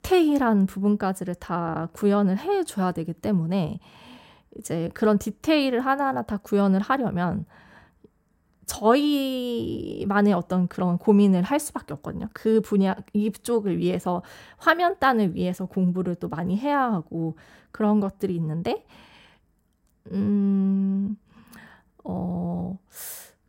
부분까지를 다 구현을 해줘야 되기 때문에 이제 그런 디테일을 하나 하나 다 구현을 하려면. 저희만의 어떤 그런 고민을 할 수밖에 없거든요. 그 분야, 입 쪽을 위해서, 화면단을 위해서 공부를 또 많이 해야 하고, 그런 것들이 있는데, 음, 어,